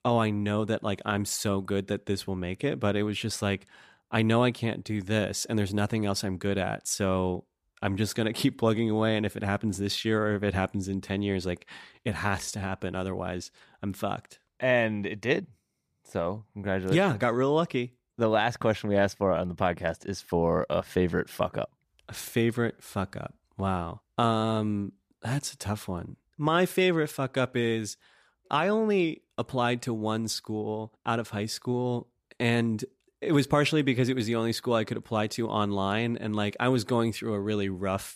oh I know that like I'm so good that this will make it but it was just like I know I can't do this, and there's nothing else I'm good at. So I'm just going to keep plugging away. And if it happens this year or if it happens in 10 years, like it has to happen. Otherwise, I'm fucked. And it did. So congratulations. Yeah, I got real lucky. The last question we asked for on the podcast is for a favorite fuck up. A favorite fuck up. Wow. Um, that's a tough one. My favorite fuck up is I only applied to one school out of high school. And it was partially because it was the only school I could apply to online. And like I was going through a really rough